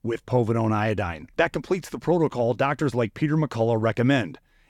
with povidone iodine. That completes the protocol doctors like Peter McCullough recommend.